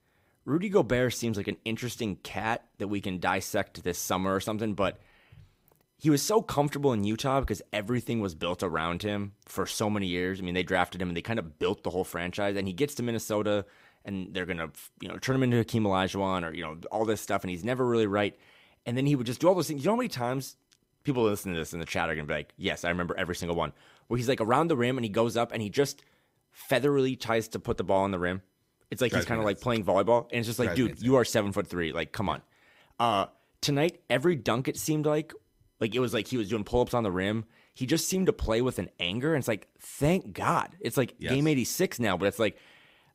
Rudy Gobert seems like an interesting cat that we can dissect this summer or something. But he was so comfortable in Utah because everything was built around him for so many years. I mean, they drafted him and they kind of built the whole franchise. And he gets to Minnesota and they're going to, you know, turn him into a Olajuwon or, you know, all this stuff. And he's never really right. And then he would just do all those things. You know how many times people listen to this in the chat are going to be like, yes, I remember every single one. Where he's like around the rim and he goes up and he just featherily tries to put the ball on the rim. It's like Drive he's minutes. kind of like playing volleyball, and it's just like, Drive dude, minutes, you are seven foot three. Like, come on. Uh, tonight, every dunk, it seemed like, like it was like he was doing pull-ups on the rim. He just seemed to play with an anger. And it's like, thank God, it's like yes. game eighty-six now. But it's like